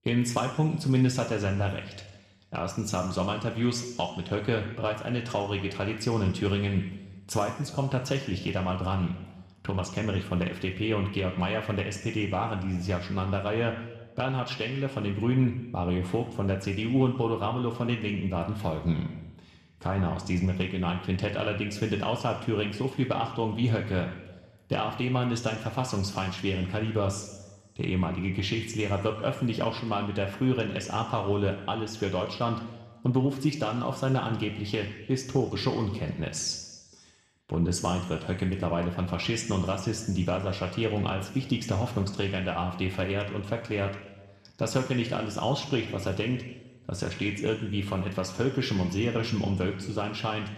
In zwei Punkten zumindest hat der Sender recht. Erstens haben Sommerinterviews, auch mit Höcke, bereits eine traurige Tradition in Thüringen. Zweitens kommt tatsächlich jeder mal dran. Thomas Kemmerich von der FDP und Georg Meier von der SPD waren dieses Jahr schon an der Reihe. Bernhard Stengle von den Grünen, Mario Vogt von der CDU und Bodo Ramelow von den Linken werden folgen. Keiner aus diesem regionalen Quintett allerdings findet außerhalb Thüringen so viel Beachtung wie Höcke. Der AfD-Mann ist ein Verfassungsfeind schweren Kalibers. Der ehemalige Geschichtslehrer wirbt öffentlich auch schon mal mit der früheren SA-Parole Alles für Deutschland und beruft sich dann auf seine angebliche historische Unkenntnis. Bundesweit wird Höcke mittlerweile von Faschisten und Rassisten diverser Schattierung als wichtigster Hoffnungsträger in der AfD verehrt und verklärt. Dass Höcke nicht alles ausspricht, was er denkt, dass er stets irgendwie von etwas Völkischem und Seherischem umwölkt zu sein scheint,